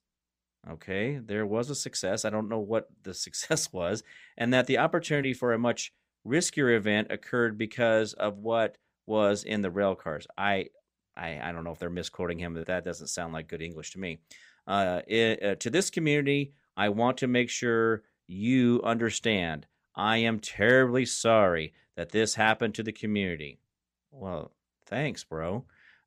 okay there was a success i don't know what the success was and that the opportunity for a much riskier event occurred because of what was in the rail cars i i, I don't know if they're misquoting him but that doesn't sound like good english to me uh, it, uh, to this community i want to make sure you understand I am terribly sorry that this happened to the community. Well, thanks, bro. Uh,